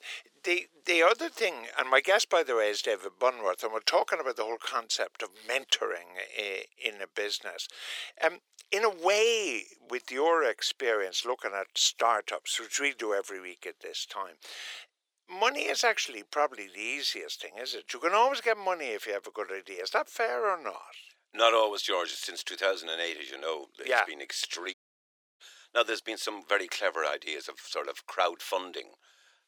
the other thing, and my guest by the way is David Bunworth, and we're talking about the whole concept of mentoring in a business. Um, in a way, with your experience looking at startups, which we do every week at this time, money is actually probably the easiest thing, is it? You can always get money if you have a good idea. Is that fair or not? Not always, George. Since 2008, as you know, it's yeah. been extremely Now, there's been some very clever ideas of sort of crowdfunding.